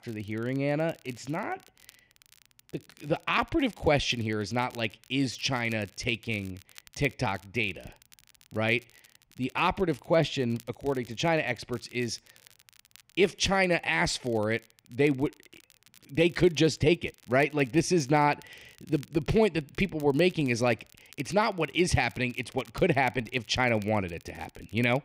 the hearing, Anna, it's not the, the operative question here is not like, is China taking TikTok data? right the operative question according to china experts is if china asked for it they would they could just take it right like this is not the the point that people were making is like it's not what is happening it's what could happen if china wanted it to happen you know